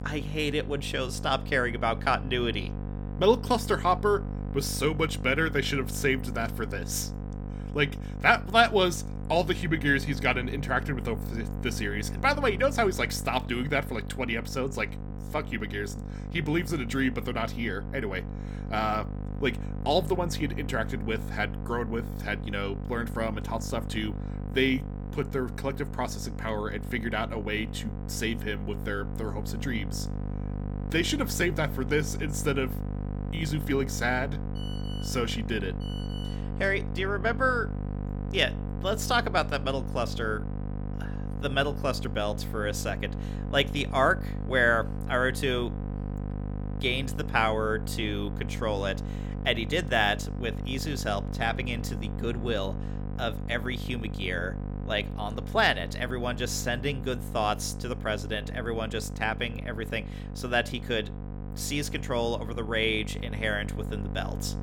I hate it when shows stop caring about continuity. Metal Cluster Hopper was so much better, they should have saved that for this. Like, that that was all the Human Gears he's gotten interacted with over th- the series. And by the way, he knows how he's, like, stopped doing that for, like, 20 episodes? Like, fuck Human Gears. He believes in a dream, but they're not here. Anyway. Uh,. Like all of the ones he had interacted with, had grown with, had you know learned from, and taught stuff to, they put their collective processing power and figured out a way to save him with their, their hopes and dreams. They should have saved that for this instead of Izu feeling sad, so she did it. Harry, do you remember? Yeah, let's talk about that metal cluster, uh, the metal cluster belt for a second. Like the arc where Aroto gained the power to control it. And he did that with Izu's help, tapping into the goodwill of every human gear, like on the planet. Everyone just sending good thoughts to the president, everyone just tapping everything so that he could seize control over the rage inherent within the belt.